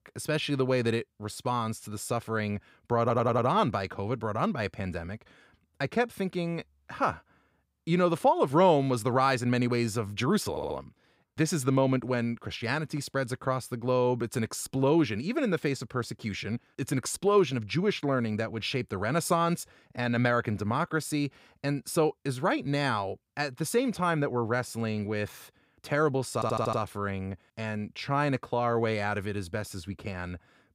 especially the way that it responds to the suffering brought on by COVID, brought on by a pandemic, I kept thinking, huh, you know, the fall of Rome was the rise in many ways of Jerusalem. This is the moment when Christianity spreads across the globe, it's an explosion, even in the face of persecution. It's an explosion of Jewish learning that would shape the Renaissance and American democracy. And so is right now, at the same time that we're wrestling with terrible suffering and trying to claw our way out of it as best as we can,